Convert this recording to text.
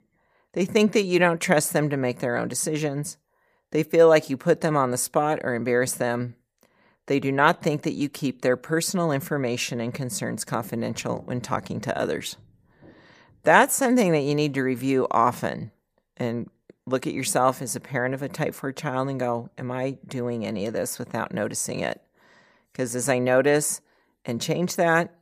they think that you don't trust them to make their own decisions they feel like you put them on the spot or embarrass them they do not think that you keep their personal information and concerns confidential when talking to others that's something that you need to review often and look at yourself as a parent of a type 4 child and go, am I doing any of this without noticing it? Cuz as I notice and change that,